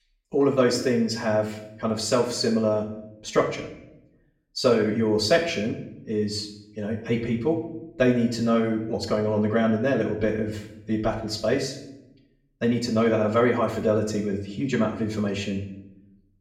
all of those things have kind of self similar structure so your section is you know eight people they need to know what's going on on the ground in their little bit of the battle space they need to know that a very high fidelity with huge amount of information